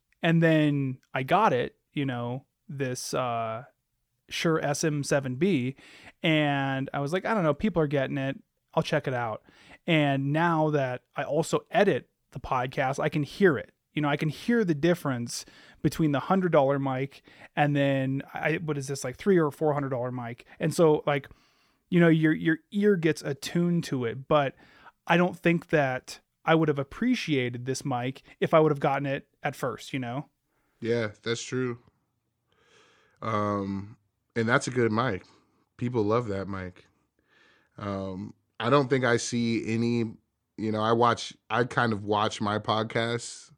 and then i got it you know this uh sure SM7B and i was like i don't know people are getting it i'll check it out and now that i also edit the podcast i can hear it you know i can hear the difference between the 100 dollar mic and then i what is this like 3 or 400 dollar mic and so like you know your your ear gets attuned to it but i don't think that i would have appreciated this mic if i would have gotten it at first you know yeah that's true um and that's a good mic people love that mic um, i don't think i see any you know i watch i kind of watch my podcasts